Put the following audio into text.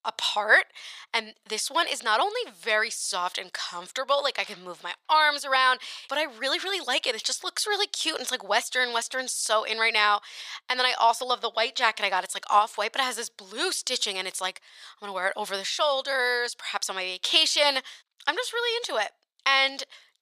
Apart. And this one is not only very soft and comfortable, like I can move my arms around, but I really, really like it. It just looks really cute. And it's like Western, Western's so in right now. And then I also love the white jacket I got. It's like off white, but it has this blue stitching. And it's like, I'm gonna wear it over the shoulders, perhaps on my vacation. I'm just really into it. And